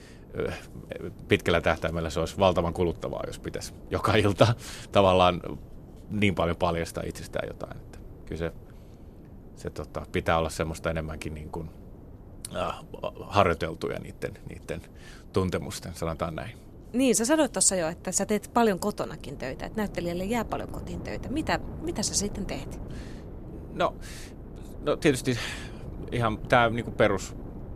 pitkällä tähtäimellä se olisi valtavan kuluttavaa, jos pitäisi joka ilta tavallaan niin paljon paljastaa itsestään jotain, että kyllä se, se tota, pitää olla semmoista enemmänkin niin kuin, äh, harjoiteltuja niiden, niiden tuntemusten, sanotaan näin. Niin, sä sanoit tuossa jo, että sä teet paljon kotonakin töitä, että näyttelijälle jää paljon kotiin töitä. Mitä, mitä sä sitten teet? No, no tietysti ihan tämä niinku,